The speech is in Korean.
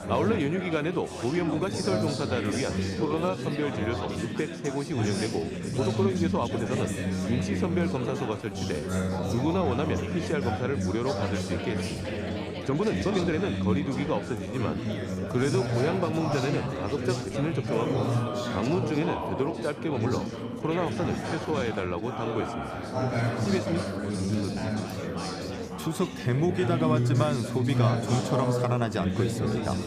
아울러 연휴 기간에도 고위험군과 시설 종사자를 위한 코로나 선별진료소 603곳이 운영되고 고속도로 휴게소 9곳에서는 임시선별검사소가 설치돼 누구나 원하면 PCR 검사를 무료로 받을 수 있게 했습니다. 정부는 이번 명절에는 거리두기가 없어지지만 그래도 고향 방문 전에는 가급적 백신을 접종하고 방문 중에는 되도록 짧게 머물러 코로나 확산을 최소화해달라고 당부했습니다. CBS 뉴스 장규석입니다. 추석 대목이 다가왔지만 소비가 좀처럼 살아나지 않고 있습니다.